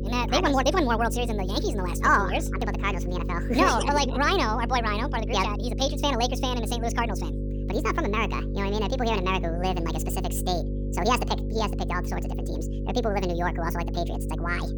In that the they won more. They've won more World Series than the Yankees in the last fifteen oh, years. I'm thinking about the Cardinals from the NFL. no, but like Rhino, our boy Rhino, part of the group yep. chat. He's a Patriots fan, a Lakers fan, and a St. Louis Cardinals fan. But he's not from America. You know what I mean? There are people here in America who live in like a specific state. So he has to pick he has to pick all sorts of different teams. There are people who live in New York who also like the Patriots. It's like why?